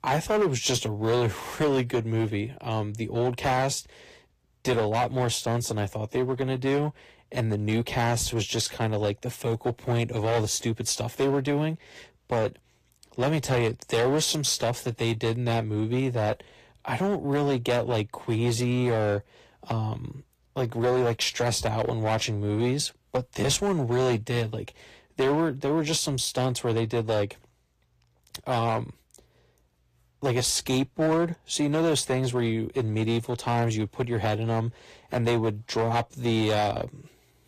I thought it was just a really really good movie. Um the old cast did a lot more stunts than i thought they were going to do and the new cast was just kind of like the focal point of all the stupid stuff they were doing but let me tell you there was some stuff that they did in that movie that i don't really get like queasy or um like really like stressed out when watching movies but this one really did like there were there were just some stunts where they did like um like a skateboard. So you know those things where you in medieval times you would put your head in them and they would drop the uh